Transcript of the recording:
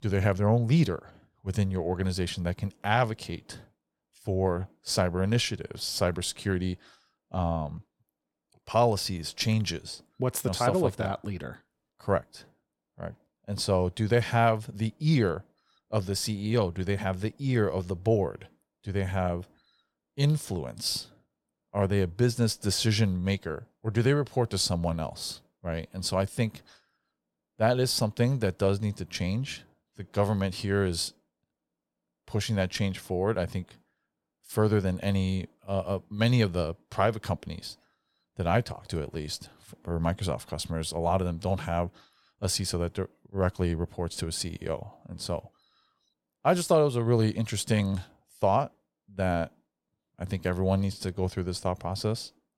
do they have their own leader within your organization that can advocate for cyber initiatives, cybersecurity um, policies, changes. what's the you know, title like of that leader? That. correct. right. and so do they have the ear of the ceo? do they have the ear of the board? do they have influence? are they a business decision maker? or do they report to someone else? right. and so i think that is something that does need to change. the government here is pushing that change forward, i think. Further than any uh, uh, many of the private companies that I talk to, at least, for Microsoft customers, a lot of them don't have a CISO that directly reports to a CEO, and so I just thought it was a really interesting thought that I think everyone needs to go through this thought process,